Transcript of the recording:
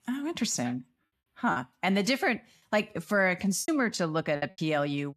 oh interesting huh and the different like for a consumer to look at a plu